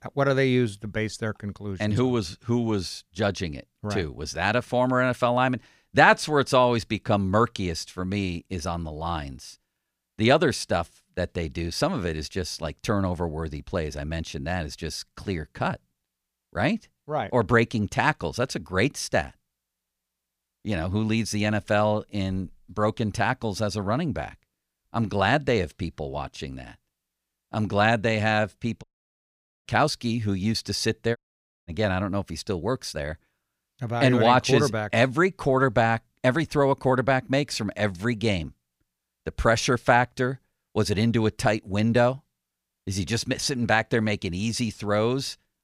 what do they use to base their conclusions? And who on? was who was judging it right. too? Was that a former NFL lineman? That's where it's always become murkiest for me. Is on the lines. The other stuff that they do, some of it is just like turnover worthy plays. I mentioned that is just clear cut, right? Right. Or breaking tackles. That's a great stat. You know who leads the NFL in broken tackles as a running back? I'm glad they have people watching that. I'm glad they have people Gradkowski who used to sit there, and again, I don't know if he still works there, Evaluating and watches quarterback. every quarterback, every throw a quarterback makes from every game. The pressure factor—was it into a tight window? Is he just sitting back there making easy throws?